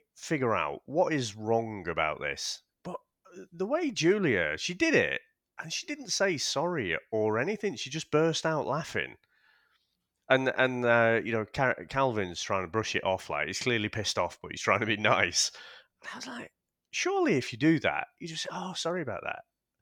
figure out what is wrong about this, but the way Julia she did it and she didn't say sorry or anything, she just burst out laughing, and and uh, you know Car- Calvin's trying to brush it off like he's clearly pissed off, but he's trying to be nice. And I was like, surely if you do that, you just say, oh sorry about that.